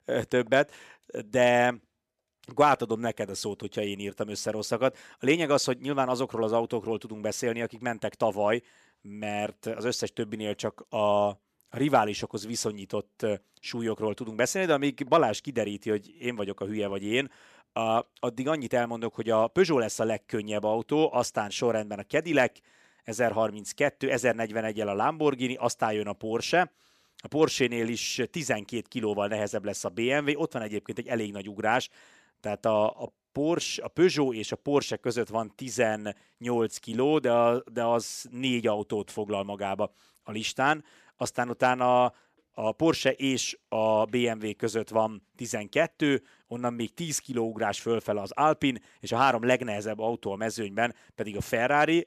többet, de... átadom neked a szót, hogyha én írtam össze rosszakat. A lényeg az, hogy nyilván azokról az autókról tudunk beszélni, akik mentek tavaly, mert az összes többinél csak a riválisokhoz viszonyított súlyokról tudunk beszélni, de amíg Balázs kideríti, hogy én vagyok a hülye, vagy én, a, addig annyit elmondok, hogy a Peugeot lesz a legkönnyebb autó, aztán sorrendben a Cadillac, 1032, 1041-el a Lamborghini, aztán jön a Porsche, a Porsche-nél is 12 kilóval nehezebb lesz a BMW, ott van egyébként egy elég nagy ugrás, tehát a, a Porsche, a Peugeot és a Porsche között van 18 kg, de, a, de az négy autót foglal magába a listán. Aztán utána a, Porsche és a BMW között van 12, onnan még 10 kg ugrás fölfel az Alpin, és a három legnehezebb autó a mezőnyben pedig a Ferrari,